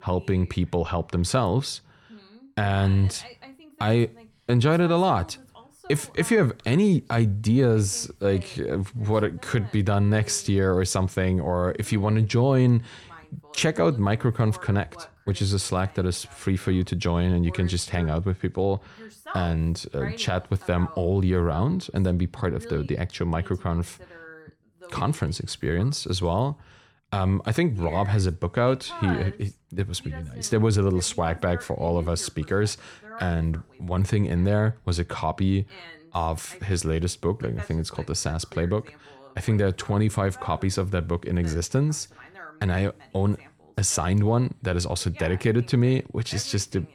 helping people help themselves and i enjoyed it a lot if if you have any ideas like of what it could be done next year or something or if you want to join check out microconf connect which is a slack that is free for you to join and you can just hang out with people and uh, chat with them all year round and then be part of the, the actual microconf conference experience as well um, i think rob has a book out he, he it was really nice there was a little swag bag for all of us speakers and one thing in there was a copy of his latest book, like I think it's called the SAS Playbook. I think there are twenty five copies of that book in existence, and I own a signed one that is also dedicated to me, which is just the